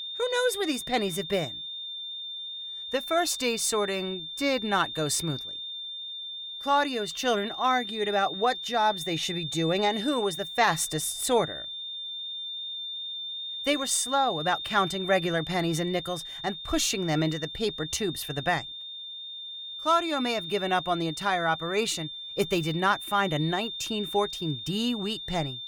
Who knows where these pennies have been? The first day's sorting did not go smoothly. Claudio's children argued about what jobs they should be doing and who was the fastest sorter. They were slow about counting regular pennies and nickels and pushing them into the paper tubes for the bank. Claudio may have given up on the entire operation if they did not find a 1914 D wheat penny.